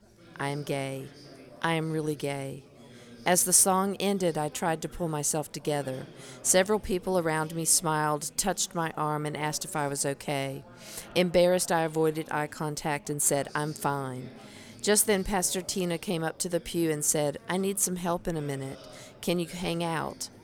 I am gay. I am really gay. As the song ended, I tried to pull myself together. Several people around me smiled, touched my arm, and asked if I was okay. Embarrassed, I avoided eye contact and said, I'm fine. Just then, Pastor Tina came up to the pew and said, I need some help in a minute. Can you hang out?